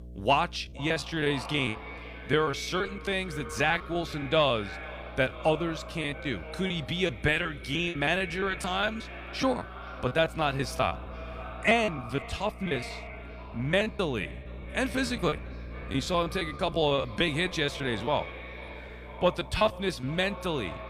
Watch yesterday's game. There are certain things that Zach Wilson does that others can't do. Could he be a better game manager at times? Sure, but that's not his style. And the toughness mentally and physically. And you saw him take a couple of big hits yesterday as well. But the toughness mentally